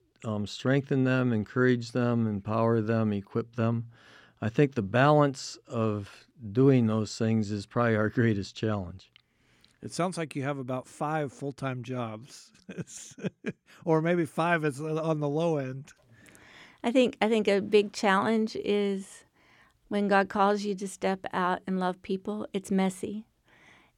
um, strengthen them, encourage them, empower them, equip them. i think the balance of doing those things is probably our greatest challenge. it sounds like you have about five full-time jobs, or maybe five is on the low end. i think, I think a big challenge is. When God calls you to step out and love people, it's messy.